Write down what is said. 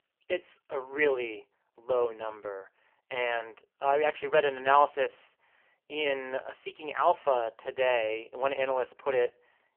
It's a really low number. And I actually read an analysis in a Seeking Alpha today. And one analyst put it,